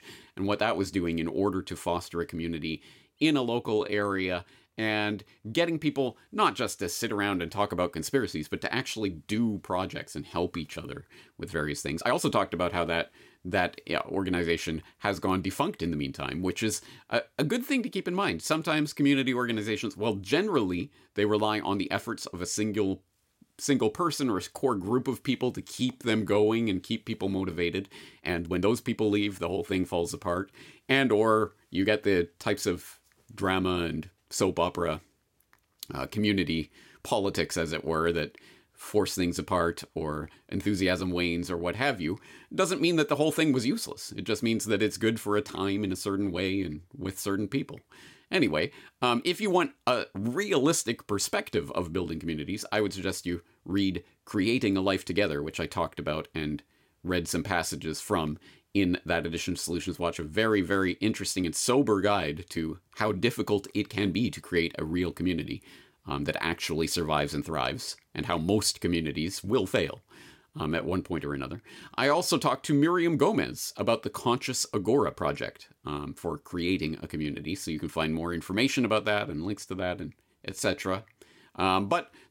and what that was doing in order to foster a community in a local area and getting people not just to sit around and talk about conspiracies, but to actually do projects and help each other with various things. I also talked about how that that yeah, organization has gone defunct in the meantime which is a, a good thing to keep in mind sometimes community organizations well generally they rely on the efforts of a single single person or a core group of people to keep them going and keep people motivated and when those people leave the whole thing falls apart and or you get the types of drama and soap opera uh, community politics as it were that Force things apart or enthusiasm wanes or what have you doesn't mean that the whole thing was useless. It just means that it's good for a time in a certain way and with certain people. Anyway, um, if you want a realistic perspective of building communities, I would suggest you read Creating a Life Together, which I talked about and read some passages from in that edition of Solutions Watch, a very, very interesting and sober guide to how difficult it can be to create a real community. Um, that actually survives and thrives, and how most communities will fail um, at one point or another. I also talked to Miriam Gomez about the Conscious Agora project um, for creating a community. So you can find more information about that and links to that, and etc. Um, but